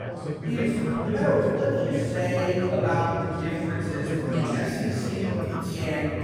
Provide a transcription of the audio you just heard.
is no matter what you say about the differences from the sec and